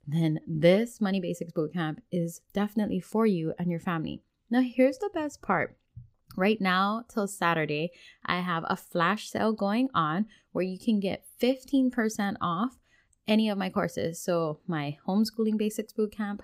then this money basics bootcamp is definitely for you and your family now here's the best part Right now till Saturday, I have a flash sale going on where you can get 15% off any of my courses. So my Homeschooling Basics Bootcamp,